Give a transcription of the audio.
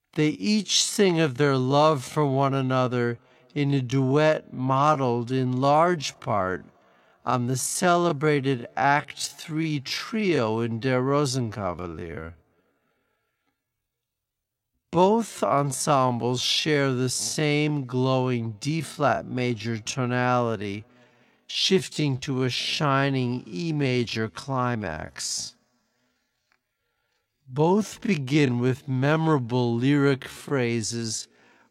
They each sing of their love for one another in a duet modeled in large part on the celebrated Act III trio in Der Rosenkavalier. Both ensembles share the same glowing D flat major tonality, shifting to a shining E major climax. Both begin with memorable lyric phrases,